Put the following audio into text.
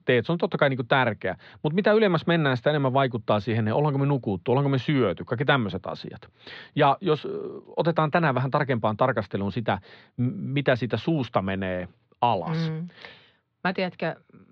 teet. Se on totta kai niin kuin tärkeä. Mutta mitä ylemmäs mennään, sitä enemmän vaikuttaa siihen, että niin ollaanko me nukuttu, ollaanko me syöty, kaikki tämmöiset asiat. Ja jos ö, otetaan tänään vähän tarkempaan tarkastelua, mitä sitä, mitä siitä suusta menee alas. Mm. Mä tiedätkö,